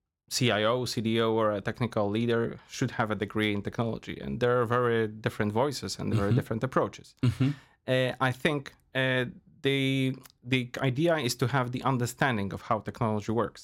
cio cdo or a technical leader should have a degree in technology and there are very different voices and mm-hmm. very different approaches mm-hmm. uh, i think uh, the, the idea is to have the understanding of how technology